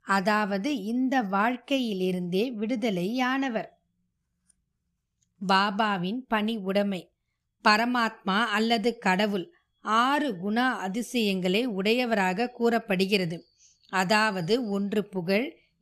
அதாவது இந்த வாழ்க்கையிலிருந்தே விடுதலையானவர் பாபாவின் பணி உடைமை பரமாத்மா அல்லது கடவுள் ஆறு குணா அதிசயங்களை உடையவராக கூறப்படுகிறது அதாவது ஒன்று புகழ்